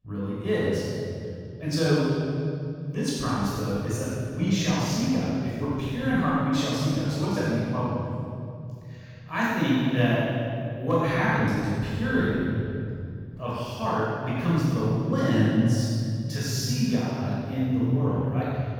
really is and so this promise though is that we shall see god if we're pure in heart we shall see god so what does that mean well i think that what happens is purity of heart becomes the lens to see god in the world right